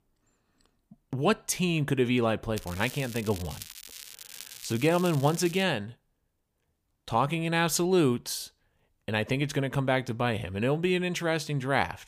what team could have Eli play for? And I can't think of one. So, gentlemen, once again, talking in absolutes, and I think it's going to come back to buy him. And it'll be an interesting draft